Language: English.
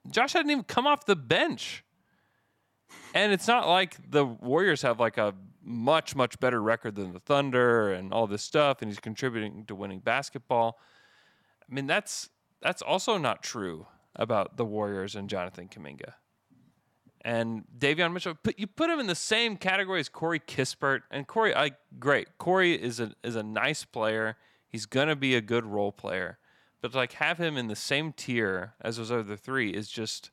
Josh hadn't even come off the bench. And it's not like the Warriors have like a much, much better record than the Thunder and all this stuff, and he's contributing to winning basketball. I mean, that's that's also not true about the Warriors and Jonathan Kaminga. And Davion Mitchell, you put him in the same category as Corey Kispert. And Corey, I great. Corey is a is a nice player. He's gonna be a good role player. But, to, like, have him in the same tier as those other three is just,